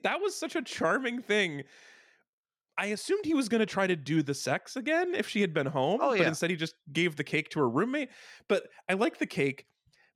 that was such a charming thing. I assumed he was going to try to do the sex again if she had been home, oh, but yeah. instead he just gave the cake to her roommate. But I like the cake.